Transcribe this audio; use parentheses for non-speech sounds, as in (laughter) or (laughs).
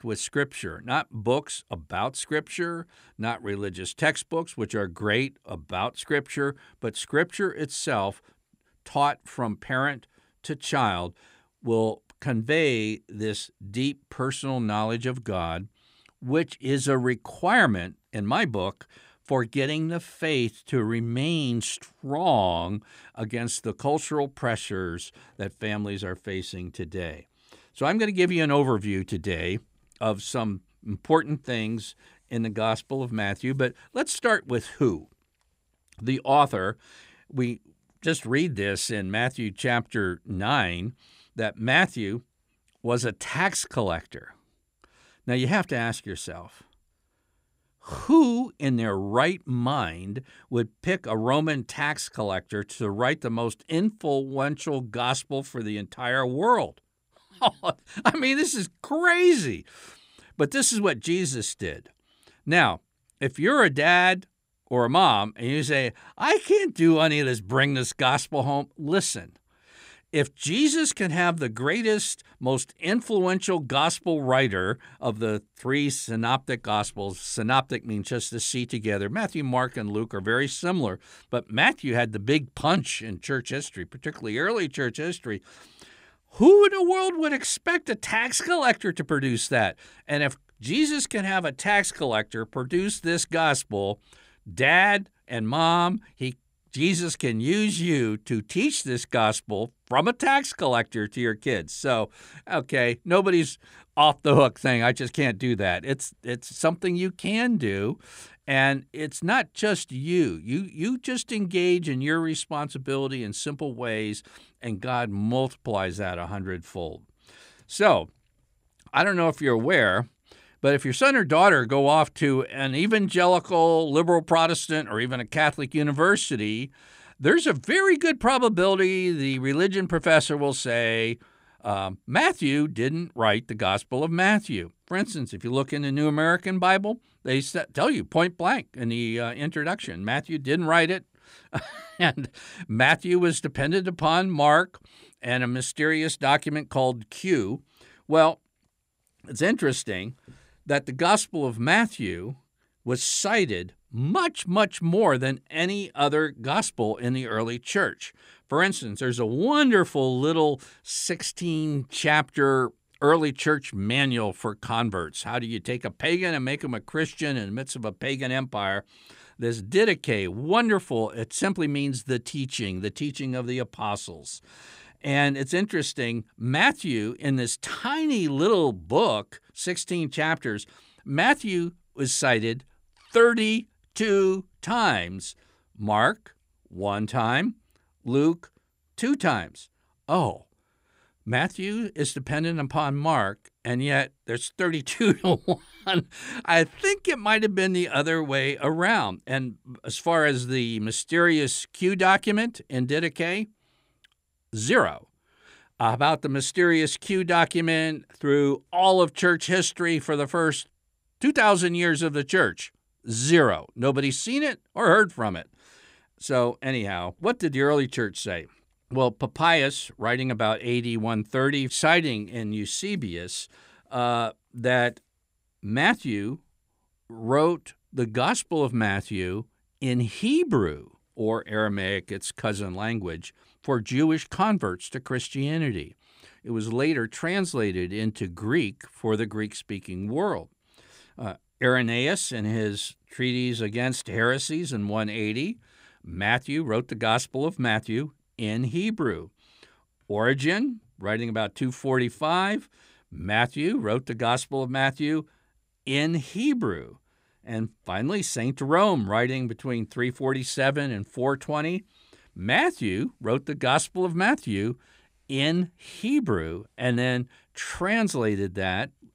with Scripture, not books about Scripture, not religious textbooks, which are great about Scripture, but Scripture itself, taught from parent to child, will convey this deep personal knowledge of God, which is a requirement in my book for getting the faith to remain strong against the cultural pressures that families are facing today. So, I'm going to give you an overview today of some important things in the Gospel of Matthew. But let's start with who? The author, we just read this in Matthew chapter 9, that Matthew was a tax collector. Now, you have to ask yourself who in their right mind would pick a Roman tax collector to write the most influential gospel for the entire world? I mean, this is crazy. But this is what Jesus did. Now, if you're a dad or a mom and you say, I can't do any of this, bring this gospel home, listen. If Jesus can have the greatest, most influential gospel writer of the three synoptic gospels, synoptic means just to see together, Matthew, Mark, and Luke are very similar, but Matthew had the big punch in church history, particularly early church history. Who in the world would expect a tax collector to produce that? And if Jesus can have a tax collector produce this gospel, dad and mom, he Jesus can use you to teach this gospel from a tax collector to your kids. So, okay, nobody's off the hook thing. I just can't do that. It's, it's something you can do. And it's not just you. you. You just engage in your responsibility in simple ways, and God multiplies that a hundredfold. So I don't know if you're aware, but if your son or daughter go off to an evangelical, liberal Protestant, or even a Catholic university, there's a very good probability the religion professor will say, uh, Matthew didn't write the Gospel of Matthew. For instance, if you look in the New American Bible, they set, tell you point blank in the uh, introduction Matthew didn't write it. (laughs) and Matthew was dependent upon Mark and a mysterious document called Q. Well, it's interesting that the Gospel of Matthew was cited much, much more than any other gospel in the early church. For instance, there's a wonderful little 16 chapter early church manual for converts. How do you take a pagan and make him a Christian in the midst of a pagan empire? This Didache, wonderful. It simply means the teaching, the teaching of the apostles, and it's interesting. Matthew in this tiny little book, 16 chapters, Matthew was cited 32 times. Mark one time. Luke, two times. Oh, Matthew is dependent upon Mark, and yet there's 32 to 1. I think it might have been the other way around. And as far as the mysterious Q document in Didache, zero. About the mysterious Q document through all of church history for the first 2,000 years of the church, zero. Nobody's seen it or heard from it. So, anyhow, what did the early church say? Well, Papias, writing about eighty one thirty, citing in Eusebius uh, that Matthew wrote the Gospel of Matthew in Hebrew or Aramaic, its cousin language, for Jewish converts to Christianity. It was later translated into Greek for the Greek speaking world. Uh, Irenaeus, in his treatise against heresies in 180, Matthew wrote the Gospel of Matthew in Hebrew. Origen, writing about 245, Matthew wrote the Gospel of Matthew in Hebrew. And finally, St. Jerome, writing between 347 and 420, Matthew wrote the Gospel of Matthew in Hebrew and then translated that.